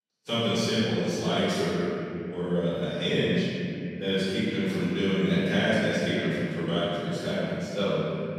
something simple as lights or or a, a hinge, that is keeping him from doing that task. That's keeping him from providing for his family. So,